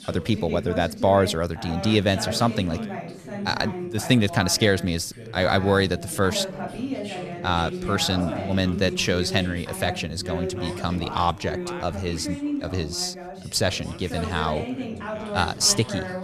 other people, whether that's bars or other D and D events or something. Like uh, the thing that kind of scares me is I, I worry that the first uh, person, woman that shows Henry affection is going to become the object of his of his obsession given how uh, sticky